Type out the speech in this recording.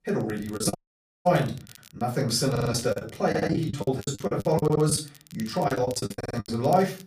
had already resigned. Nothing sinister at play, he told his Twitter followers. You try lots of things in life,